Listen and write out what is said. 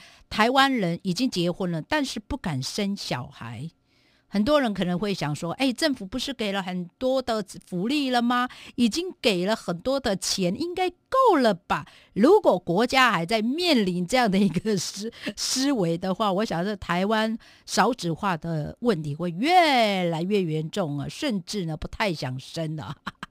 台湾人已经结婚了，但是不敢生小孩。很多人可能会想说：“诶、欸，政府不是给了很多的福利了吗？已经给了很多的钱，应该够了吧？”如果国家还在面临这样的一个思思维的话，我想这台湾少子化的问题会越来越严重啊，甚至呢不太想生了。